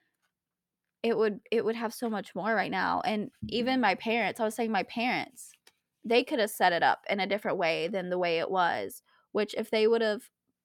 it would it would have so much more right now and even my parents I was saying my parents they could have set it up in a different way than the way it was which if they would have